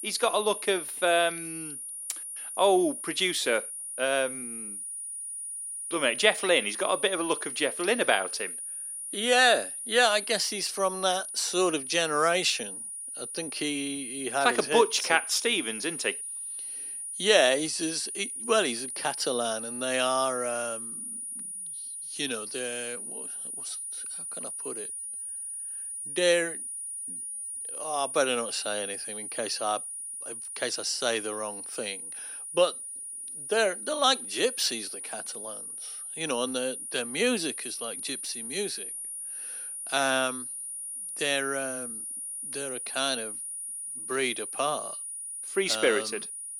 He's got a look of um, Oh producer, um Jeff Lynn. He's got a bit of a look of Jeff Lynne about him. Yeah, yeah, I guess he's from that sort of generation. I think he, he had it's like his a butch hits. cat Stevens, isn't he? Yeah, he's his, he, well he's a Catalan and they are um, you know they're what, what's, how can I put it they're oh, I better not say anything in case I in case I say the wrong thing but they're they're like gypsies the Catalans you know and their music is like gypsy music um they're um, they're a kind of breed apart free-spirited. Um,